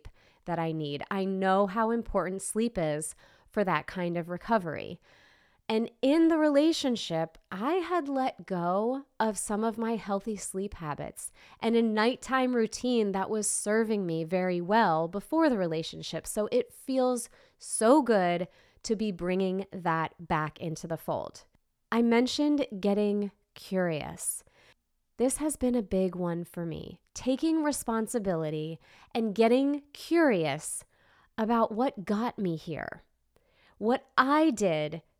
that I need. I know how important sleep is for that kind of recovery. And in the relationship, I had let go of some of my healthy sleep habits and a nighttime routine that was serving me very well before the relationship. So it feels so good to be bringing that back into the fold. I mentioned getting curious. This has been a big one for me taking responsibility and getting curious about what got me here, what I did